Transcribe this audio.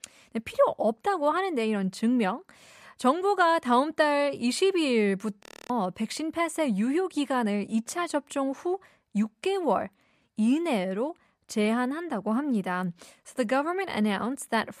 now, 필요 없다고 하는데 이런 증명 정부가 다음 달 The government announced that